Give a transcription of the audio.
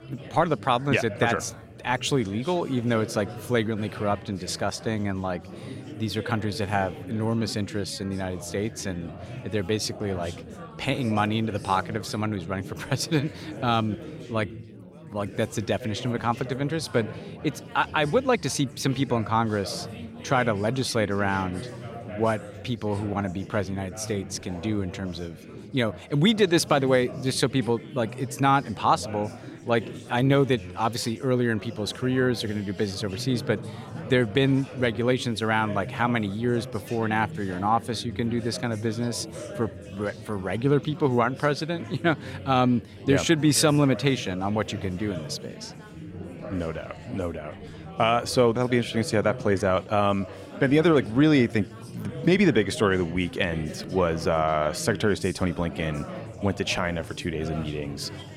the part of the problem is yeah, that that's sure. actually legal even though it's like flagrantly corrupt and disgusting and like these are countries that have enormous interests in the united states and they're basically like Paying money into the pocket of someone who's running for president, um, like like that's a definition of a conflict of interest, but it's I, I would like to see some people in Congress try to legislate around. What people who want to be president of the United States can do in terms of, you know, and we did this, by the way, just so people like it's not impossible. Like, I know that obviously earlier in people's careers, they're going to do business overseas, but there have been regulations around like how many years before and after you're in office, you can do this kind of business for for regular people who aren't president. You know, um, there yeah. should be some limitation on what you can do in this space. No doubt. No doubt. Uh, so that'll be interesting to see how that plays out. Um, but the other, like, really, I think, Maybe the biggest story of the weekend was uh, Secretary of State Tony Blinken went to China for two days of meetings